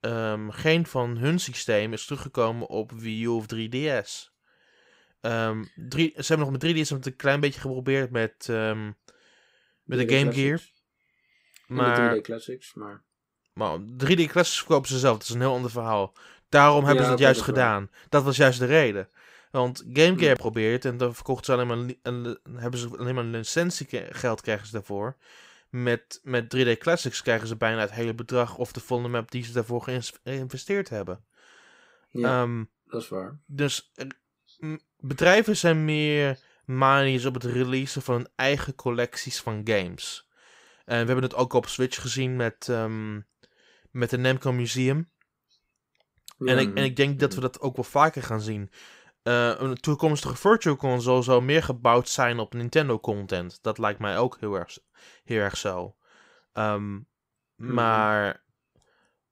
um, geen van hun systeem is teruggekomen op Wii U of 3DS... Um, drie, ze hebben nog met 3DS het een klein beetje geprobeerd. Met. Um, met de Game Gear. Met 3D Classics. Maar. 3D Classics maar... Well, verkopen ze zelf. Dat is een heel ander verhaal. Daarom ja, hebben ze het juist dat gedaan. Wel. Dat was juist de reden. Want Game Gear ja. probeert. En dan verkochten ze alleen maar. Li- en, hebben ze alleen maar. Licentiegeld krijgen ze daarvoor. Met. Met 3D Classics krijgen ze bijna het hele bedrag. Of de map die ze daarvoor geïnvesteerd hebben. Ehm. Ja, um, dat is waar. Dus. Mm, Bedrijven zijn meer manies op het releasen van hun eigen collecties van games. En we hebben het ook op Switch gezien met, um, met de Namco Museum. Ja, en, ik, en ik denk ja. dat we dat ook wel vaker gaan zien. Uh, een toekomstige Virtual Console zou meer gebouwd zijn op Nintendo-content. Dat lijkt mij ook heel erg, heel erg zo. Um, ja. Maar